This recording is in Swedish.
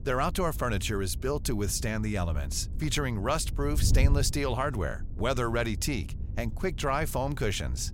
Their outdoor furniture is built to withstand the elements, featuring rust proof stainless steel hardware, weather ready teak, and quick dry foam cushions.